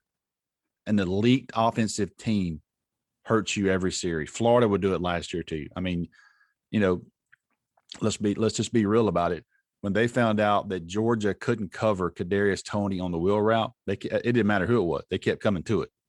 An elite offensive team hurts you every series. Florida would do it last year too. I mean, you know, let's be, let's just be real about it. When they found out that Georgia couldn't cover Kadarius Tony on the wheel route, they, it didn't matter who it was. They kept coming to it.